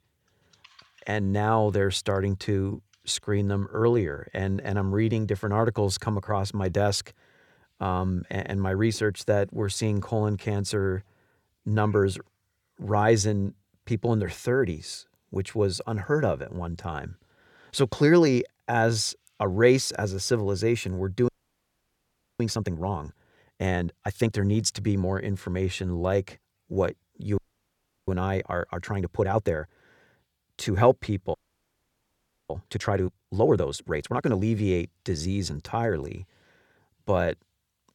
and now they're starting to screen them earlier. and And I'm reading different articles come across my desk, um, and my research that we're seeing colon cancer numbers. Rise in people in their 30s, which was unheard of at one time. So clearly, as a race, as a civilization, we're doing something wrong. And I think there needs to be more information, like what you and I are are trying to put out there, to help people to try to lower those rates. We're not going to alleviate disease entirely, but